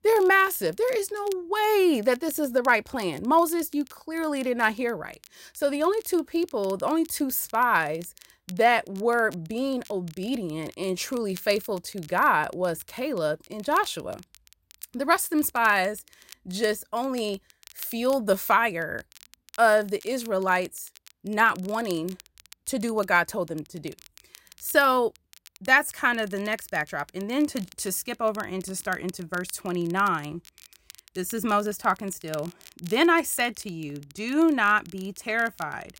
they're massive. There is no way that this is the right plan, Moses. You clearly did not hear right. So the only two people, the only two spies that were being obedient and truly faithful to God was Caleb and Joshua. The rest of them spies just only fueled the fire of the Israelites not wanting to do what god told them to do so that's kind of the next backdrop and then to, to skip over and to start into verse 29 this is moses talking still then i said to you do not be terrified